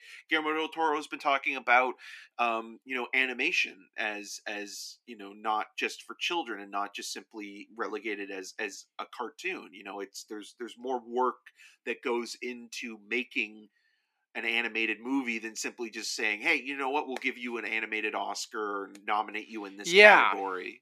Guillermo del Toro has been talking about, um, you know, animation as as you know not just for children and not just simply relegated as as a cartoon. You know, it's there's there's more work that goes into making an animated movie than simply just saying hey you know what we'll give you an animated oscar or nominate you in this yeah. category yeah